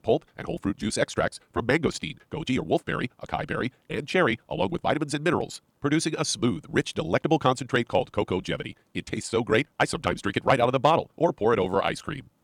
pulp and whole fruit juice extracts from mangosteen, goji or wolfberry, acai berry, and cherry, along with vitamins and minerals. Producing a smooth, rich, delectable concentrate called Cocogevity. It tastes so great, I sometimes drink it right out of the bottle or pour it over ice cream.